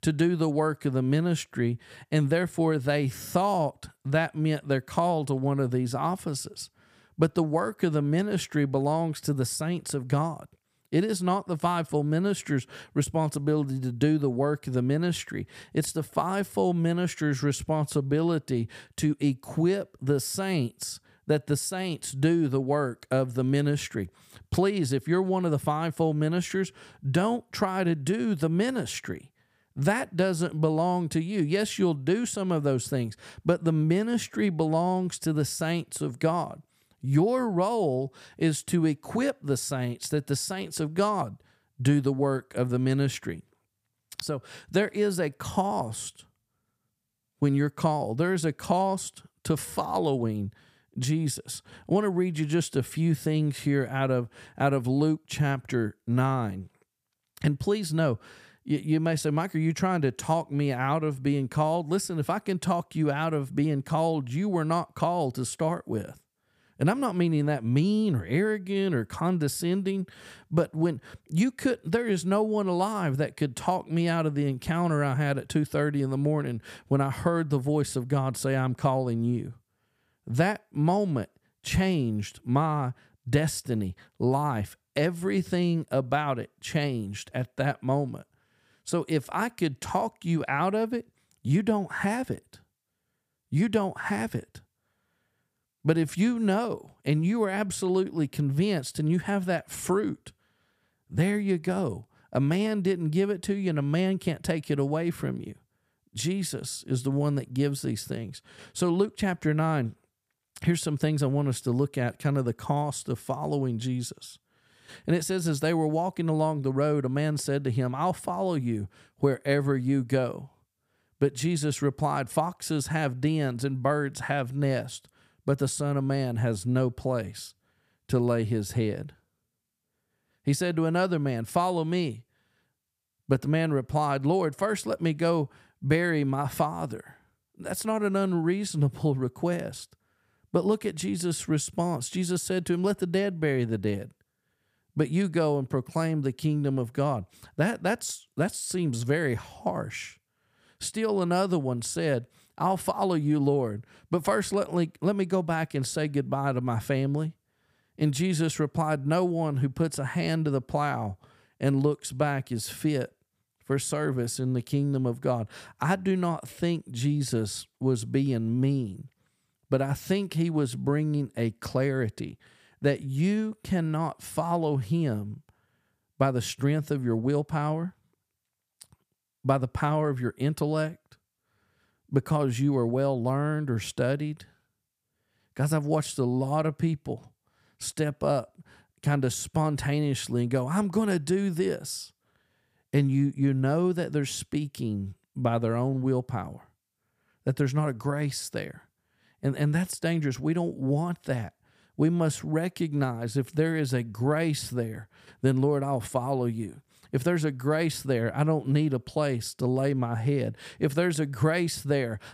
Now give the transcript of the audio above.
to do the work of the ministry and therefore they thought that meant their call to one of these offices but the work of the ministry belongs to the saints of god it is not the fivefold minister's responsibility to do the work of the ministry. It's the fivefold minister's responsibility to equip the saints that the saints do the work of the ministry. Please, if you're one of the fivefold ministers, don't try to do the ministry. That doesn't belong to you. Yes, you'll do some of those things, but the ministry belongs to the saints of God. Your role is to equip the saints that the saints of God do the work of the ministry. So there is a cost when you're called. There is a cost to following Jesus. I want to read you just a few things here out of, out of Luke chapter 9. And please know, you, you may say, Mike, are you trying to talk me out of being called? Listen, if I can talk you out of being called, you were not called to start with and i'm not meaning that mean or arrogant or condescending but when you could there is no one alive that could talk me out of the encounter i had at 2:30 in the morning when i heard the voice of god say i'm calling you that moment changed my destiny life everything about it changed at that moment so if i could talk you out of it you don't have it you don't have it but if you know and you are absolutely convinced and you have that fruit, there you go. A man didn't give it to you and a man can't take it away from you. Jesus is the one that gives these things. So, Luke chapter 9, here's some things I want us to look at kind of the cost of following Jesus. And it says, as they were walking along the road, a man said to him, I'll follow you wherever you go. But Jesus replied, Foxes have dens and birds have nests. But the Son of Man has no place to lay his head. He said to another man, Follow me. But the man replied, Lord, first let me go bury my Father. That's not an unreasonable request. But look at Jesus' response. Jesus said to him, Let the dead bury the dead, but you go and proclaim the kingdom of God. That, that's, that seems very harsh. Still another one said, I will follow you, Lord, but first let me let me go back and say goodbye to my family. And Jesus replied, "No one who puts a hand to the plow and looks back is fit for service in the kingdom of God." I do not think Jesus was being mean, but I think he was bringing a clarity that you cannot follow him by the strength of your willpower, by the power of your intellect, because you are well learned or studied. Guys, I've watched a lot of people step up kind of spontaneously and go, I'm going to do this. And you, you know that they're speaking by their own willpower, that there's not a grace there. And, and that's dangerous. We don't want that. We must recognize if there is a grace there, then Lord, I'll follow you. If there's a grace there, I don't need a place to lay my head. If there's a grace there,